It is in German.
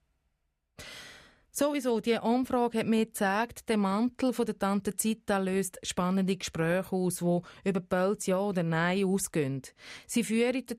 Sowieso, die Umfrage hat mir gezeigt, der Mantel von der Tante Zita löst spannende Gespräche aus, die über Pölts Ja oder Nein ausgehen. Sie führen